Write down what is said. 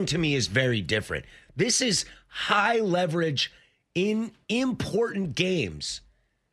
to me is very different. This is high leverage in important games